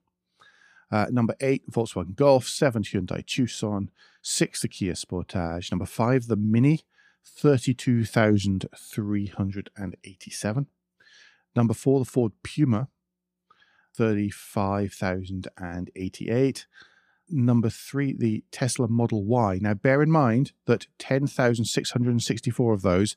Uh, number eight, Volkswagen Golf. Seven, Hyundai Tucson. Six, the Kia Sportage. Number five, the Mini. 32,387. Number four, the Ford Puma. 35,088. Number three, the Tesla Model Y. Now, bear in mind that 10,664 of those